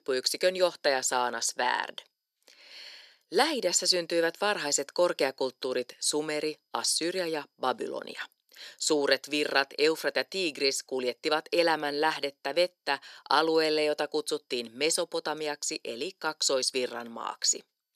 johtaja Saanas Väärd. Lähidässä syntyivät varhaiset korkeakulttuurit Sumeri, Assyria ja Babylonia. Suuret virrat Eufrat ja Tigris kuljettivat elämän lähdettä vettä alueelle, jota kutsuttiin Mesopotamiaksi eli kaksoisvirran maaksi.